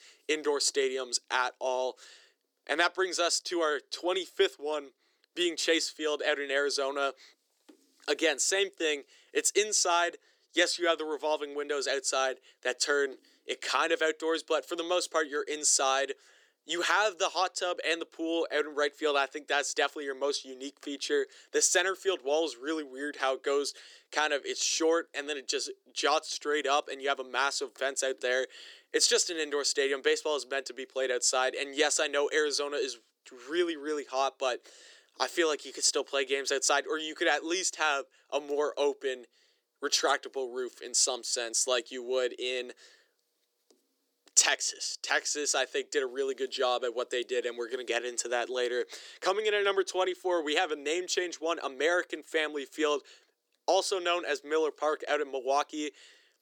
indoor stadiums at all and that brings us to our 25th one being chase field out in arizona again same thing it's inside yes you have the revolving windows outside that turn it kind of outdoors but for the most part you're inside you have the hot tub and the pool out in right field. I think that's definitely your most unique feature. The center field wall is really weird how it goes kind of, it's short and then it just jots straight up, and you have a massive fence out there. It's just an indoor stadium. Baseball is meant to be played outside. And yes, I know Arizona is really, really hot, but I feel like you could still play games outside, or you could at least have a more open, retractable roof in some sense, like you would in. Texas. Texas, I think, did a really good job at what they did, and we're going to get into that later. Coming in at number 24, we have a name change one American Family Field, also known as Miller Park out in Milwaukee.